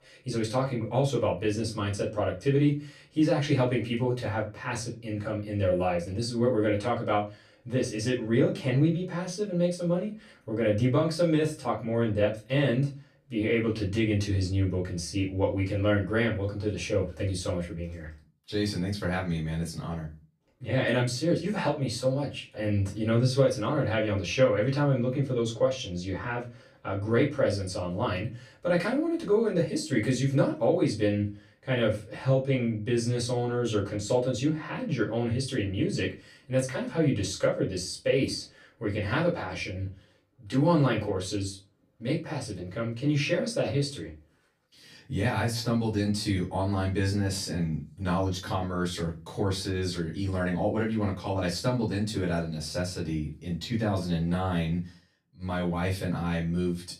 He's always talking also about business mindset, productivity. He's actually helping people to have passive income in their lives, and this is what we're going to talk about. This is it real? Can we be passive and make some money? We're going to debunk some myths, talk more in depth, and. Be able to dig into his new book and see what we can learn. Graham, welcome to the show. Thank you so much for being here. Jason, thanks for having me, man. It's an honor. Yeah, and I'm serious. You've helped me so much. And, you know, this is why it's an honor to have you on the show. Every time I'm looking for those questions, you have a great presence online. But I kind of wanted to go into history because you've not always been kind of helping business owners or consultants. You had your own history in music. And that's kind of how you discovered this space where you can have a passion, do online courses. Make passive income. Can you share us that history? Yeah, I stumbled into online business and knowledge commerce or courses or e-learning, all whatever you want to call it. I stumbled into it out of necessity. In 2009, my wife and I moved